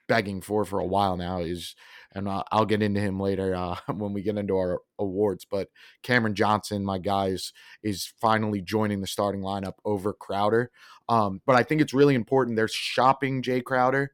begging for for a while now, is and I'll get into him later uh, when we get into our awards. But Cameron Johnson, my guys, is finally joining the starting lineup over Crowder. Um, but I think it's really important they're shopping Jay Crowder.